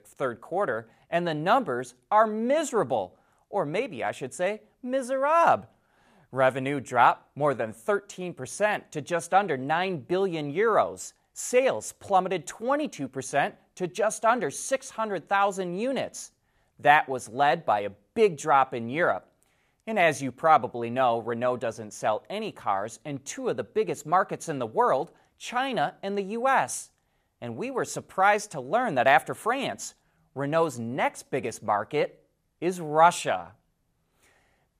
third quarter and the numbers are miserable or maybe I should say miserab. Revenue dropped more than 13% to just under 9 billion euros. Sales plummeted 22% to just under 600,000 units. That was led by a big drop in Europe. And as you probably know, Renault doesn't sell any cars in two of the biggest markets in the world China and the US. And we were surprised to learn that after France, Renault's next biggest market is Russia.